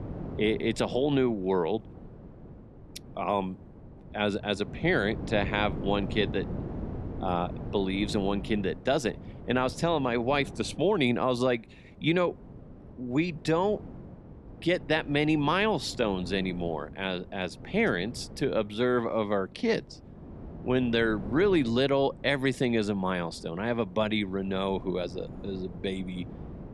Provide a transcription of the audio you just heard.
It, it's a whole new world um as as a parent to have one kid that uh believes and one kid that doesn't and i was telling my wife this morning i was like you know we don't get that many milestones anymore as as parents to observe of our kids when they're really little everything is a milestone i have a buddy Renault who has a is a baby